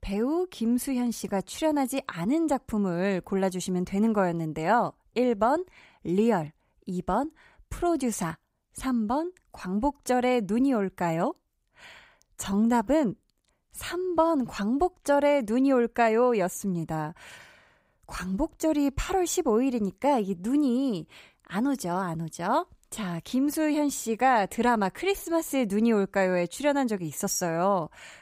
배우 김수현 씨가 출연하지 않은 작품을 골라주시면 되는 거였는데요 (1번) 리얼 (2번) 프로듀사 (3번) 광복절에 눈이 올까요 정답은 (3번) 광복절에 눈이 올까요 였습니다. 광복절이 8월 15일이니까 이게 눈이 안 오죠, 안 오죠? 자, 김수현 씨가 드라마 크리스마스의 눈이 올까요에 출연한 적이 있었어요.